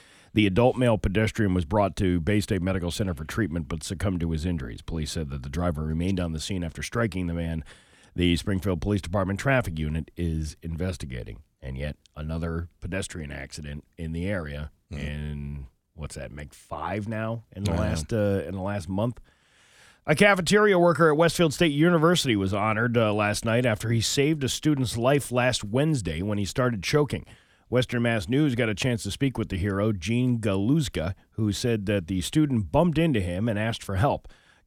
the adult male pedestrian was brought to Bay State Medical Center for treatment but succumbed to his injuries police said that the driver remained on the scene after striking the man the Springfield Police Department traffic unit is investigating and yet another pedestrian accident in the area and mm-hmm. what's that make 5 now in the mm-hmm. last uh, in the last month a cafeteria worker at Westfield State University was honored uh, last night after he saved a student's life last Wednesday when he started choking Western Mass News got a chance to speak with the hero, Gene Galuzka, who said that the student bumped into him and asked for help.